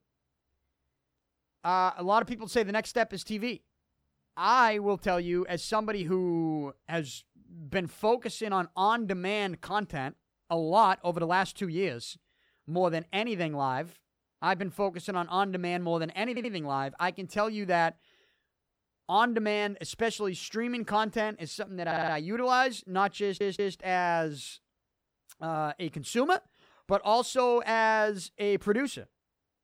Uh, a lot of people say the next step is TV. I will tell you, as somebody who has been focusing on on demand content a lot over the last two years, more than anything live, I've been focusing on on demand more than anything live. I can tell you that on demand, especially streaming content, is something that I utilize, not just as uh, a consumer, but also as a producer